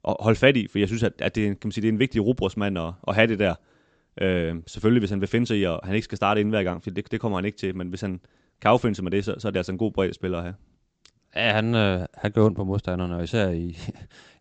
holde fat i, for jeg synes, at, at det, kan man sige, det er en vigtig rubrosmand at, at have det der. Øh, selvfølgelig, hvis han vil finde sig i, og han ikke skal starte ind hver gang, for det, det kommer han ikke til, men hvis han kan affinde sig med det, så, så er det altså en god bred spiller at have. Ja, han, øh, han går rundt på modstanderne, og især i,